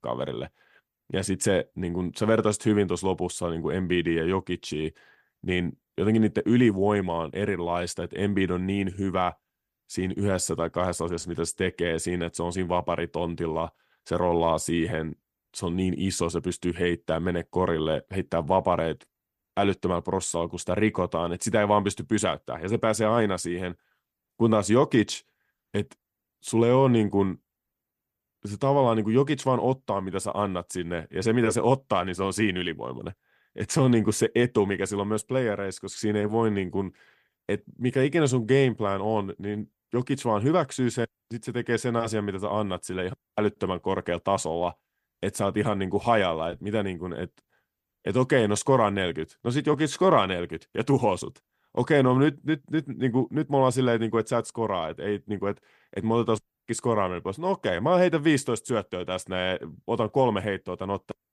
kaverille. Ja sitten se, niin sä vertaisit hyvin tuossa lopussa niin kuin MBD ja Jokicci, niin jotenkin niiden ylivoima on erilaista, että MBD on niin hyvä siinä yhdessä tai kahdessa asiassa, mitä se tekee siinä, että se on siinä vaparitontilla, se rollaa siihen, se on niin iso, se pystyy heittämään, mene korille, heittää vapareet, älyttömällä prossalla, kun sitä rikotaan, että sitä ei vaan pysty pysäyttämään, ja se pääsee aina siihen, kun taas Jokic, että sulle on niin kuin, se tavallaan niin kuin Jokic vaan ottaa, mitä sä annat sinne, ja se, mitä se ottaa, niin se on siinä ylivoimainen, et se on niin kuin se etu, mikä sillä on myös player race, koska siinä ei voi niin kuin, että mikä ikinä sun game plan on, niin Jokic vaan hyväksyy sen, sitten se tekee sen asian, mitä sä annat sille ihan älyttömän korkealla tasolla, että sä oot ihan niin kuin hajalla, että mitä niin kuin, että että okei, no skoraan 40. No sit jokin skoraan 40 ja tuhoa sut. Okei, no nyt, nyt, nyt, niin kuin, nyt me ollaan silleen, että sä et skoraa, että, ei, niin kuin, että, että me otetaan skoraamme pois. No okei, mä heitän 15 syöttöä tästä ja otan kolme heittoa tämän ottaa